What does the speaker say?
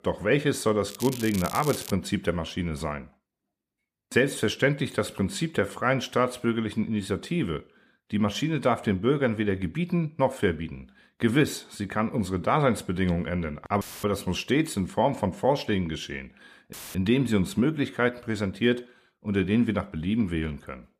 doch welches soll das grundlegende Arbeitsprinzip der Maschine sein? Selbstverständlich das Prinzip der freien staatsbürgerlichen Initiative. Die Maschine darf den Bürgern weder gebieten noch verbieten. Gewiss, sie kann unsere Daseinsbedingungen ändern, aber das muss stets in Form von Vorschlägen geschehen, indem sie uns Möglichkeiten präsentiert, unter denen wir nach Belieben wählen können.